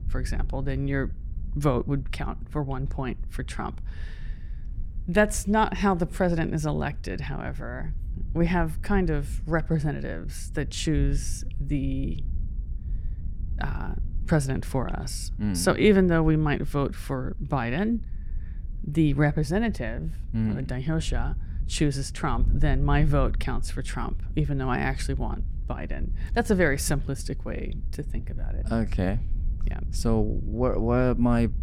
for example, then your vote would count for one point for Trump. That's not how the president is elected, however. We have kind of representatives that choose the uh, president for us mm. so even though we might vote for biden the representative the mm. chooses trump then my vote counts for trump even though i actually want biden that's a very simplistic way to think about it okay yeah so wh- where my